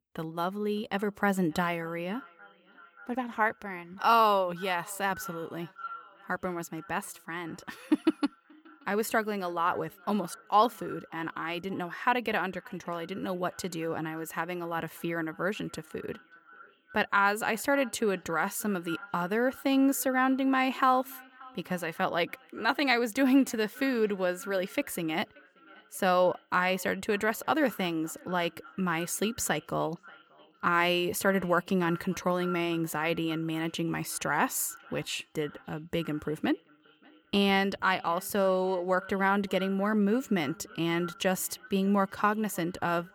the lovely, ever present diarrhea. What about heartburn? Oh, yes, absolutely. Heartburn was my best friend. I was struggling a lot with almost all food and I didn't know how to get it under control. I didn't know what to do and I was having a lot of fear and aversion to food. But as I started to address some of the other things surrounding my health, because I felt like nothing I was doing to the food was really fixing it, so I started to address other things like my sleep cycle. I started working on controlling my anxiety and managing my stress, which did a big improvement. And I also worked around getting more movement and just being more cognizant of